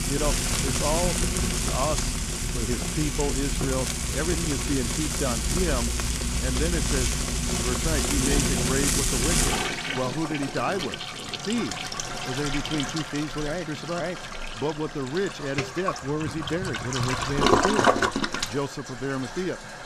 it's all us, his people, Israel. Everything is being heaped on him. And then it says, verse nine, he made the grave with the wicked. Well, who did he die with? Thieves. Wasn't he between two thieves when he was right, crucified? Right. But with the rich at his death, where was he buried? In a rich man's tomb. Yeah. Joseph of Arimathea.